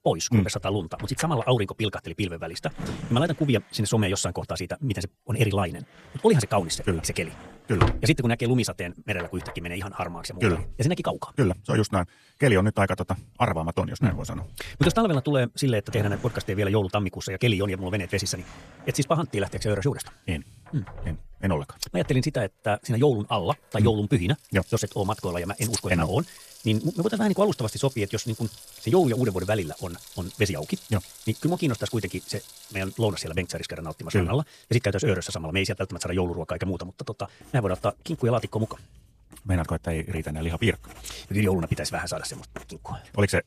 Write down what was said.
pois, kun sataa mm. lunta, mutta sitten samalla aurinko pilkahteli pilven välistä, niin mä laitan kuvia sinne someen jossain kohtaa siitä, miten se on erilainen. Mutta olihan se kaunis se, Kyllä. se keli. Kyllä. Ja sitten kun näkee lumisateen merellä, kun yhtäkkiä menee ihan harmaaksi ja muuta, Kyllä. niin ja se näki kaukaa. Kyllä, se on just näin. Keli on nyt aika... Tota arvaamaton, jos näin mm. voi sanoa. Mutta jos talvella tulee sille, että tehdään näitä podcasteja vielä joulutammikuussa ja keli on ja mulla on veneet vesissä, niin et siis pahanttii lähteäkö se örösjuudesta? En. Mm. en. En ollenkaan. Mä ajattelin sitä, että siinä joulun alla tai mm. joulun pyhinä, Joo. jos et ole matkoilla ja mä en usko, että en mä oo. mä oon, niin me voitais vähän niin kuin alustavasti sopia, että jos niin kuin sen joulu- ja uuden vuoden välillä on, on vesi auki, Joo. niin kyllä, mua kiinnostaisi kuitenkin se, meidän lounas siellä Bengtsäärissä käydä nauttimassa Ja sitten käytäisiin Öörössä samalla. Me ei sieltä välttämättä saada jouluruokaa eikä muuta, mutta tota, mehän voidaan ottaa kinkkuja laatikkoon mukaan. Meinaatko, että ei riitä enää liha piirakka? jouluna pitäisi vähän saada semmoista kinkkua. Oliko se